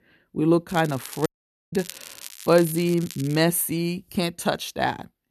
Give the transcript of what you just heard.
We look kinda of frayed fuzzy messy can't touch that